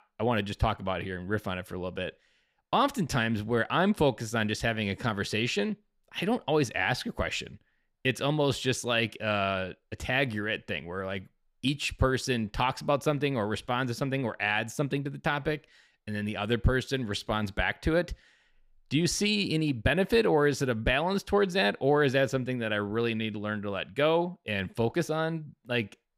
I want to just talk about it here and riff on it for a little bit. Oftentimes, where I'm focused on just having a conversation, I don't always ask a question. It's almost just like a, a tag you're it thing, where like each person talks about something or responds to something or adds something to the topic, and then the other person responds back to it. Do you see any benefit, or is it a balance towards that? Or is that something that I really need to learn to let go and focus on, like